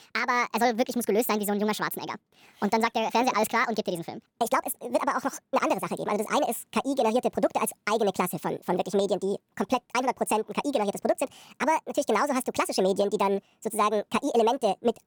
aber er soll wirklich muskulös sein, wie so ein junger Schwarzenegger. Und dann sagt der Fernseher, alles klar, und gibt dir diesen Film. Ich glaube, es wird aber auch noch, eine andere Sache geben. Also das eine ist KI-generierte Produkte als eigene Klasse von, von wirklich Medien, die komplett 100% ein KI-generiertes Produkt sind. Aber natürlich genauso hast du klassische Medien, die dann sozusagen KI-Elemente mit